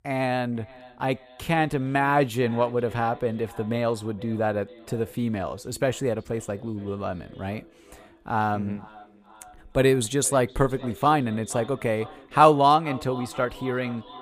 and i can't imagine what would have happened if the males would do that at, to the females especially at a place like lululemon right um, mm-hmm. But it was just like perfectly fine. And it's like, okay, how long until we start hearing,